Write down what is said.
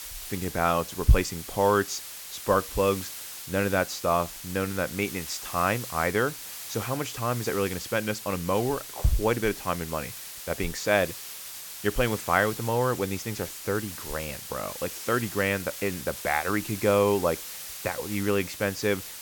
Think about replacing parts, spark plugs. None of that stuff, none of that maintenance time either. So, how much time is that really going to spend us on a mower? Quite a bit of time and money. That being said, you're playing with fire with the mower when these things are 30 grand, bro. Like, 30 grand in the battery could go, like, that would be really expensive.